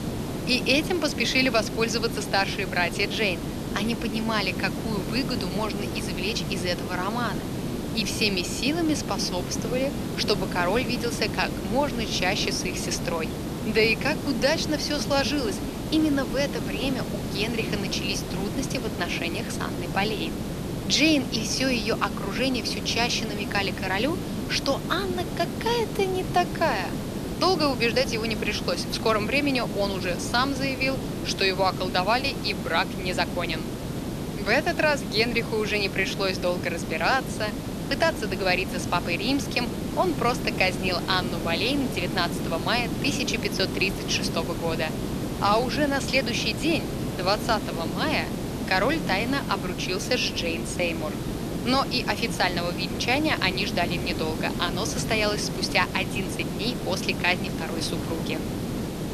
И этим поспешили воспользоваться старшие братья Джейн. Они понимали, какую выгоду можно извлечь из этого романа. И всеми силами способствовали, чтобы король виделся как можно чаще с их сестрой. Да и как удачно все сложилось. Именно в это время у Генриха начались трудности в отношениях с Анной Болейн. Джейн и все ее окружение все чаще намекали королю, что Анна какая-то не такая. Долго убеждать его не пришлось. В скором времени он уже сам заявил, что его околдовали и брак незаконен. В этот раз Генриху уже не пришлось долго разбираться, пытаться договориться с папой римским. Он просто казнил Анну Болейн 19 мая 1536 года. А уже на следующий день, 20 мая, король тайно обручился с Джейн Сеймур. Но и официального венчания они ждали недолго. Оно состоялось спустя 11 дней после казни второй супруги.